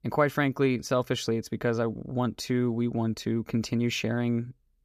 And quite frankly, selfishly, it's because I want to, we want to continue sharing